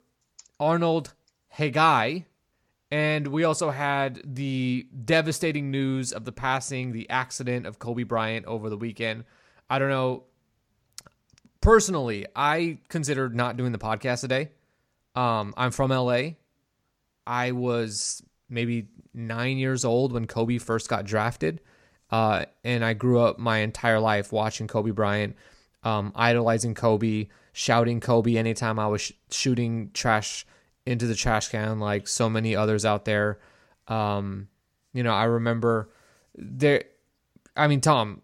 Arnold... Hey, guy. And we also had the devastating news of the passing, the accident of Kobe Bryant over the weekend. I don't know. Personally, I considered not doing the podcast today. Um, I'm from LA. I was maybe nine years old when Kobe first got drafted. Uh, and I grew up my entire life watching Kobe Bryant, um, idolizing Kobe, shouting Kobe anytime I was sh- shooting trash into the trash can like so many others out there. Um, you know, I remember there I mean Tom